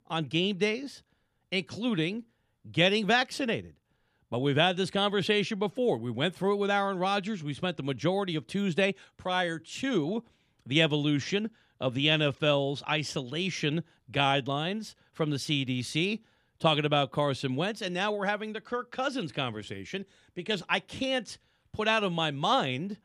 on game days Including getting vaccinated. But we've had this conversation before. We went through it with Aaron Rodgers. We spent the majority of Tuesday prior to the evolution of the NFL's isolation guidelines from the CDC talking about Carson Wentz. And now we're having the Kirk Cousins conversation because I can't put out of my mind